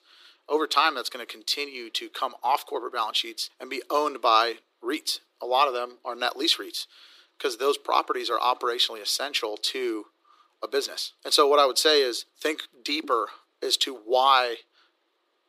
Over time, that's going to continue to come off corporate balance sheets and be owned by REITs. A lot of them are net lease REITs because those properties are operationally essential to a business. And so, what I would say is think deeper as to why